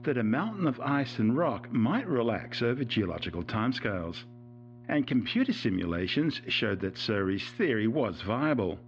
that a mountain of ice and rock might relax over geological timescales. And computer simulations showed that Surrey's theory was viable.